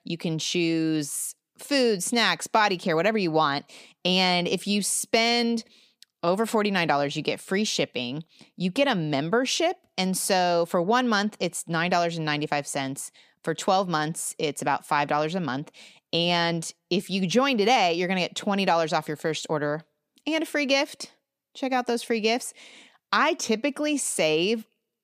you can choose food snacks body care whatever you want and if you spend over $49 you get free shipping you get a membership and so for one month it's $9.95 for 12 months it's about $5 a month and if you join today you're going to get $20 off your first order and a free gift Check out those free gifts. I typically save